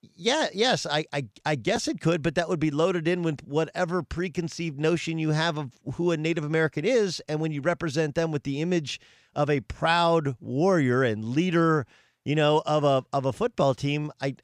yeah, yes, I, I I guess it could, but that would be loaded in with whatever preconceived notion you have of who a Native American is. And when you represent them with the image of a proud warrior and leader, you know of a of a football team, i